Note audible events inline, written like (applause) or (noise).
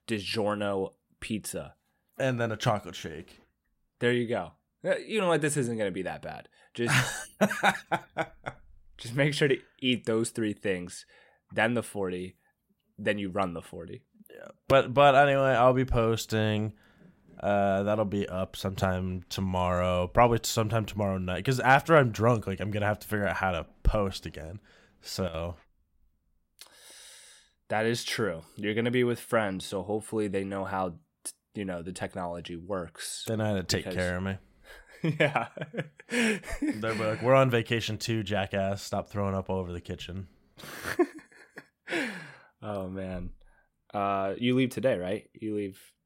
DiGiorno pizza, and then a chocolate shake. There you go. You know what? This isn't going to be that bad. Just, (laughs) just make sure to eat those three things, then the forty, then you run the forty. Yeah. But but anyway, I'll be posting uh that'll be up sometime tomorrow probably sometime tomorrow night because after i'm drunk like i'm gonna have to figure out how to post again so that is true you're gonna be with friends so hopefully they know how t- you know the technology works they're not gonna take because- care of me (laughs) yeah (laughs) They'll like, we're on vacation too jackass stop throwing up all over the kitchen (laughs) (laughs) oh man uh, you leave today right you leave